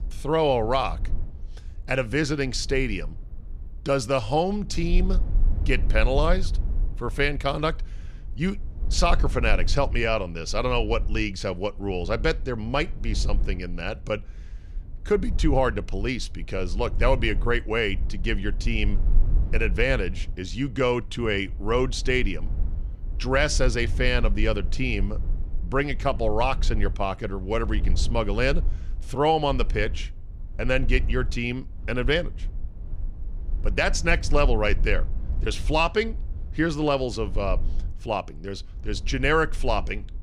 throw a rock at a visiting stadium, does the home team get penalized for fan conduct? You. Soccer fanatics, help me out on this. I don't know what leagues have what rules. I bet there might be something in that, but it could be too hard to police because look, that would be a great way to give your team an advantage: is you go to a road stadium, dress as a fan of the other team, bring a couple rocks in your pocket or whatever you can smuggle in, throw them on the pitch, and then get your team an advantage. But that's next level right there. There's flopping. Here's the levels of. Uh, flopping there's there's generic flopping